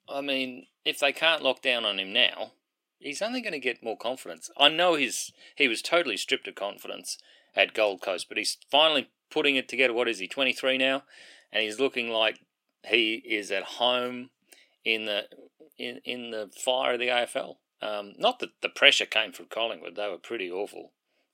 I mean, if they can't lock down on him now, He's only going to get more confidence. I know he's he was totally stripped of confidence at Gold Coast, but he's finally putting it together. What is he? 23 now, and he's looking like he is at home in the in in the fire of the AFL. Um, not that the pressure came from Collingwood; they were pretty awful